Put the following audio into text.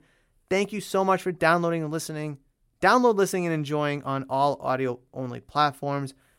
thank you so much for downloading and listening. Download, listening, and enjoying on all audio only platforms.